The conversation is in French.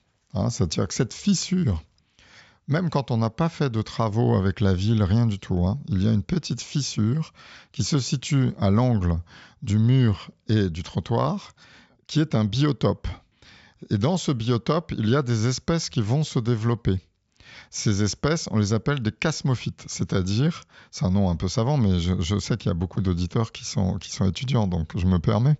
Hein, c'est-à-dire que cette fissure, même quand on n'a pas fait de travaux avec la ville, rien du tout, hein, il y a une petite fissure qui se situe à l'angle du mur et du trottoir, qui est un biotope. Et dans ce biotope, il y a des espèces qui vont se développer. Ces espèces, on les appelle des casmophytes, c'est-à-dire, c'est un nom un peu savant, mais je, je sais qu'il y a beaucoup d'auditeurs qui sont, qui sont étudiants, donc je me permets.